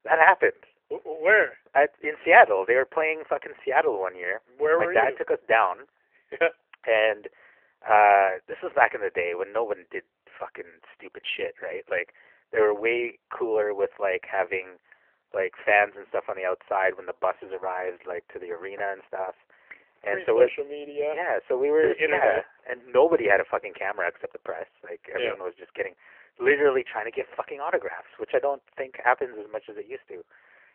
that happened w- where At in Seattle they were playing fucking Seattle one year. Where my were dad you? took us down, yeah, and uh, this was back in the day when no one did fucking stupid shit, right? Like, they were way cooler with like having like fans and stuff on the outside when the buses arrived, like to the arena and stuff and Pre-social so social media yeah so we were in yeah, and nobody had a fucking camera except the press like everyone yeah. was just getting literally trying to get fucking autographs which i don't think happens as much as it used to